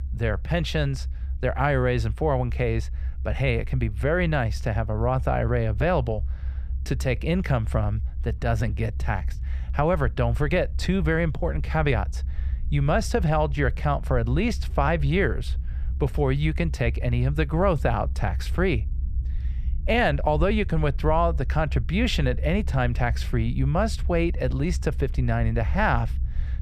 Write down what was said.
their pensions, their IRAs, and 401ks. But hey, it can be very nice to have a Roth IRA available to take income from that doesn't get taxed. However, don't forget two very important caveats. You must have held your account for at least 5 years before you can take any of the growth out tax free. And although you can withdraw the contribution at any time tax free, you must wait at least to 59 and a half